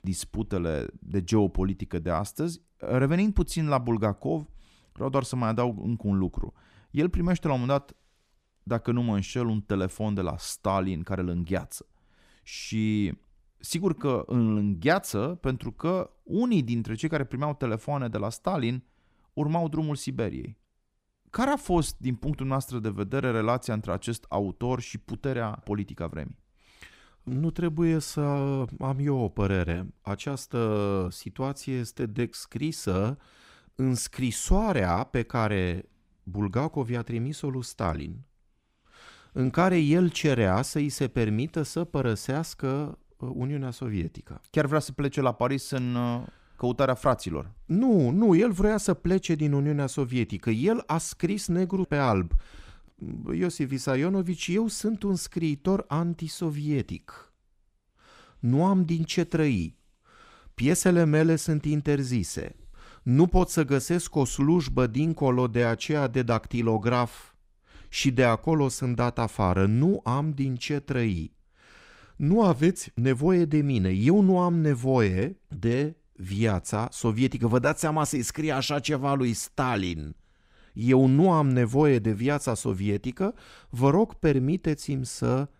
disputele de geopolitică de astăzi revenind puțin la Bulgakov Vreau doar să mai adaug încă un lucru. El primește la un moment dat, dacă nu mă înșel, un telefon de la Stalin care îl îngheață. Și sigur că îl îngheață pentru că unii dintre cei care primeau telefoane de la Stalin urmau drumul Siberiei. Care a fost, din punctul nostru de vedere, relația între acest autor și puterea politică a vremii? Nu trebuie să am eu o părere. Această situație este descrisă în scrisoarea pe care Bulgakov i-a trimis-o lui Stalin, în care el cerea să i se permită să părăsească Uniunea Sovietică. Chiar vrea să plece la Paris în căutarea fraților. Nu, nu, el vrea să plece din Uniunea Sovietică. El a scris negru pe alb. Iosif Isayonovic, eu sunt un scriitor antisovietic. Nu am din ce trăi. Piesele mele sunt interzise nu pot să găsesc o slujbă dincolo de aceea de dactilograf și de acolo sunt dat afară, nu am din ce trăi. Nu aveți nevoie de mine, eu nu am nevoie de viața sovietică. Vă dați seama să-i scrie așa ceva lui Stalin. Eu nu am nevoie de viața sovietică, vă rog permiteți-mi să